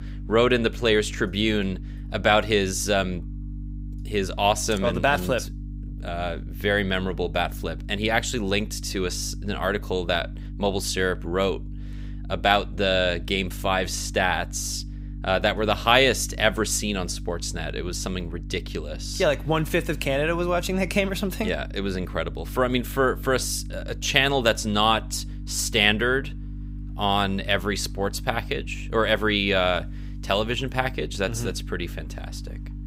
wrote in the player's tribune about his um, his awesome oh, the bat and, flip. And, uh, very memorable bat flip and he actually linked to a, an article that Mobile Syrup wrote about the game 5 stats. Uh, that were the highest ever seen on Sportsnet. It was something ridiculous. Yeah, like one fifth of Canada was watching that game, or something. Yeah, it was incredible. For I mean, for for a, a channel that's not standard on every sports package or every uh, television package, that's mm-hmm. that's pretty fantastic.